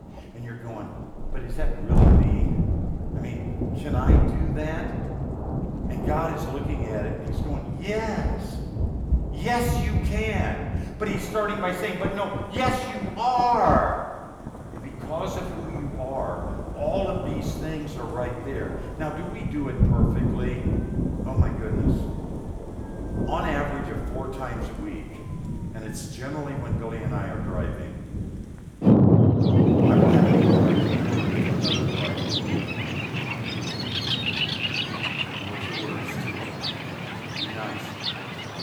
and you're going but is that really me i mean can i do that and god is looking at it and he's going yes yes you can but he's starting by saying but no yes you are and because of who you are, all of these things are right there. Now do we do it perfectly? Oh my goodness. On average of four times a week, and it's generally when Billy and I are driving, I will have an encouraging word for another driver. And what's your words? Two of them. Be nice.